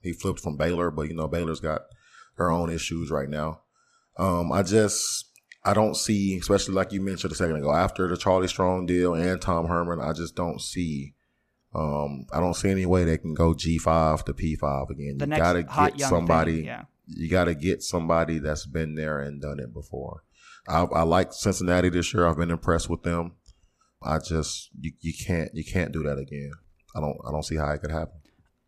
he flipped from baylor but you know baylor's got her own issues right now um, i just i don't see especially like you mentioned a second ago after the charlie strong deal and tom herman i just don't see um, i don't see any way they can go g5 to p5 again the you gotta get somebody thing, yeah. you gotta get somebody that's been there and done it before I, I like cincinnati this year i've been impressed with them i just you, you can't you can't do that again i don't i don't see how it could happen